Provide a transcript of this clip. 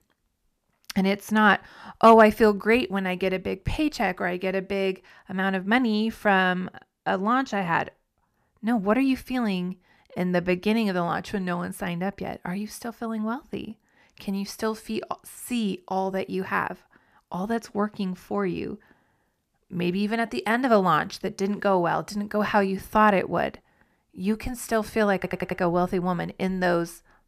And it's not, oh, I feel great when I get a big paycheck or I get a big amount of money from a launch I had. No, what are you feeling in the beginning of the launch when no one signed up yet? Are you still feeling wealthy? Can you still fee- see all that you have, all that's working for you? Maybe even at the end of a launch that didn't go well, didn't go how you thought it would, you can still feel like a wealthy woman in those.